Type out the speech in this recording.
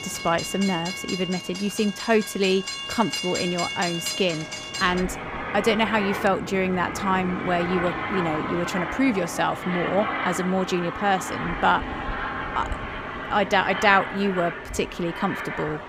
Despite some nerves that you've admitted, you seem totally comfortable in your own skin. And I don't know how you felt during that time where you were, you know, you were trying to prove yourself more as a more junior person. But I, I doubt, I doubt you were particularly comfortable